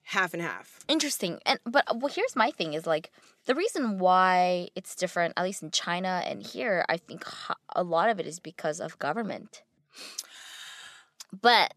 half and half. Interesting. And but well, here's my thing: is like the reason why it's different, at least in China and here, I think a lot of it is because of government. But